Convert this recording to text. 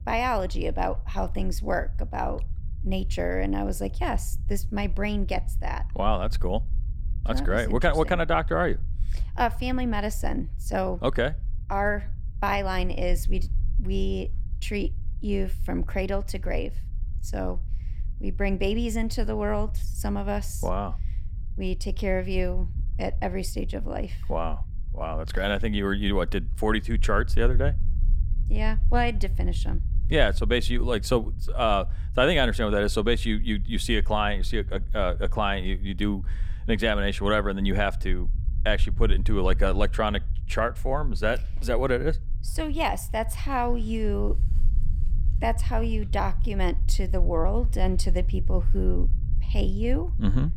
biology about how things work about nature and i was like yes this my brain gets that wow that's cool that's so that great what what kind of doctor are you a uh, family medicine so okay our byline is we we treat you from cradle to grave so we bring babies into the world some of us wow we take care of you at every stage of life. Wow, wow, that's great! And I think you were you what did forty two charts the other day? Yeah. Well, I had to finish them. Yeah. So basically, you like, so, uh, so I think I understand what that is. So basically, you you, you see a client, you see a, a, a client, you, you do an examination, whatever, and then you have to actually put it into a, like an electronic chart form. Is that is that what it is? So yes, that's how you that's how you document to the world and to the people who pay you mm-hmm.